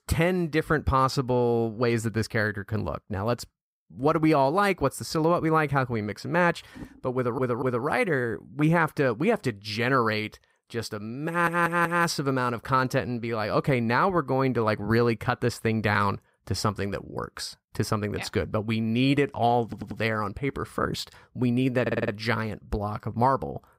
ten different possible ways that this character can look. Now let's what do we all like what's the silhouette we like how can we mix and match but with a writer we have to we have to generate just a massive amount of content and be like okay now we're going to like really cut this thing down to something that works to something that's yeah. good but we need it all there on paper first we need that giant block of marble